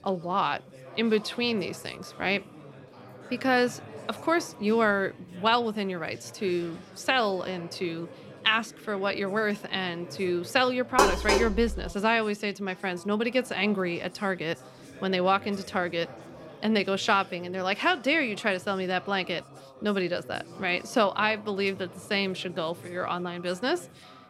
a lot in between these things, right? Because, of course, you are well within your rights to sell and to ask for what you're worth and to sell your products, right? Your business. As I always say to my friends, nobody gets angry at Target when they walk into Target and they go shopping and they're like how dare you try to sell me that blanket nobody does that right so i believe that the same should go for your online business